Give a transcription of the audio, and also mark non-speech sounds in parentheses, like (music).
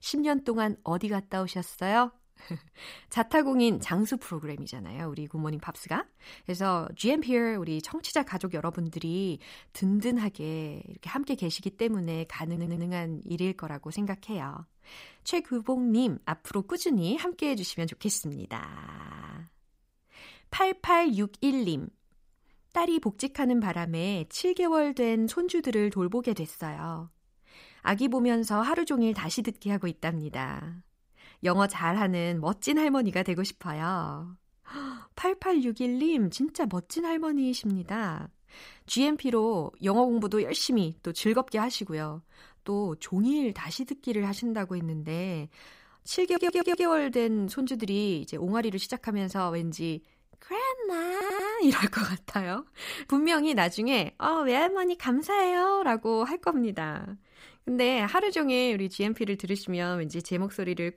10년 동안 어디 갔다 오셨어요? (laughs) 자타공인 장수 프로그램이잖아요. 우리 굿모님 팝스가. 그래서 GMP를 우리 청취자 가족 여러분들이 든든하게 이렇게 함께 계시기 때문에 가능한 일일 거라고 생각해요. 최규봉님, 앞으로 꾸준히 함께 해주시면 좋겠습니다. 8861님, 딸이 복직하는 바람에 7개월 된 손주들을 돌보게 됐어요. 아기 보면서 하루 종일 다시 듣기 하고 있답니다. 영어 잘하는 멋진 할머니가 되고 싶어요. 8861님 진짜 멋진 할머니이십니다. GMP로 영어 공부도 열심히 또 즐겁게 하시고요. 또 종일 다시 듣기를 하신다고 했는데 7개월 된 손주들이 이제 옹알이를 시작하면서 왠지 그랜마 이럴 것 같아요. 분명히 나중에 어, 외할머니 감사해요 라고 할 겁니다. 근데 하루 종일 우리 GMP를 들으시면 왠지 제 목소리를